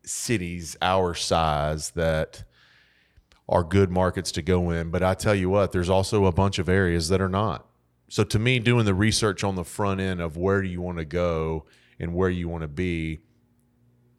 cities our size that are good markets to go in but i tell you what there's also a bunch of areas that are not so to me doing the research on the front end of where do you want to go and where you want to be